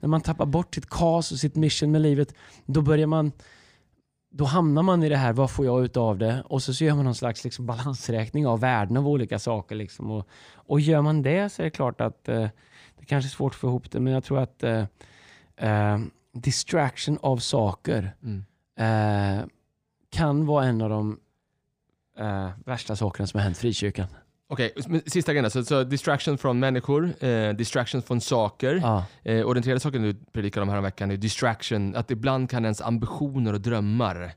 man tappar bort sitt kas och sitt mission med livet, då, börjar man, då hamnar man i det här, vad får jag ut av det? Och så, så gör man någon slags liksom balansräkning av värden av olika saker. Liksom. Och, och gör man det så är det klart att det kanske är svårt att få ihop det, men jag tror att eh, eh, distraction av saker mm. eh, kan vara en av de eh, värsta sakerna som har hänt i frikyrkan. Okej, okay, s- sista grejen. So, so, distraction från människor, eh, distraction från ah. eh, saker. Och den tredje saken du predikade om häromveckan är distraction, att ibland kan ens ambitioner och drömmar